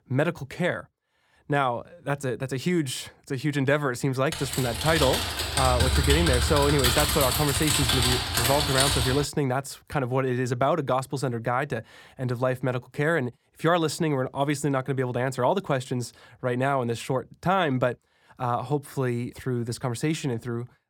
medical care now that's a, that's a huge it's a huge endeavor it seems like just from that title uh, what you're getting there so anyways that's what our conversation is going to be revolved around so if you're listening that's kind of what it is about a gospel centered guide to end of life medical care and if you are listening we're obviously not going to be able to answer all the questions right now in this short time but uh, hopefully through this conversation and through